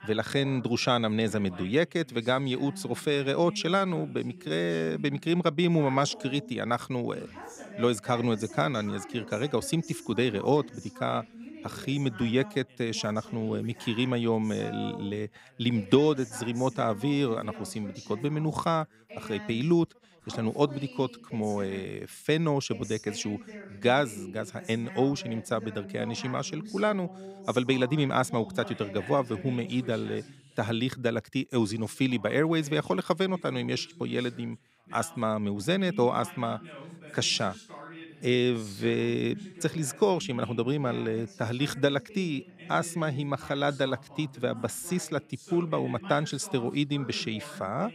ולכן דרושה אנמנזה מדויקת וגם ייעוץ רופא ריאות שלנו במקרה, במקרים רבים הוא ממש קריטי אנחנו לא הזכרנו את זה כאן אני אזכיר כרגע עושים תפקודי ריאות בדיקה. הכי מדויקת שאנחנו מכירים היום למדוד את זרימות האוויר, אנחנו עושים בדיקות במנוחה אחרי פעילות, יש לנו עוד בדיקות כמו פנו שבודק איזשהו גז, גז ה-NO שנמצא בדרכי הנשימה של כולנו, אבל בילדים עם אסתמה הוא קצת יותר גבוה והוא מעיד על תהליך דלקתי אוזינופילי ב-Airways ויכול לכוון אותנו אם יש פה ילד עם אסתמה מאוזנת או אסתמה קשה. וצריך לזכור שאם אנחנו מדברים על תהליך דלקתי, אסתמה היא מחלה דלקתית והבסיס לטיפול בה הוא מתן של סטרואידים בשאיפה,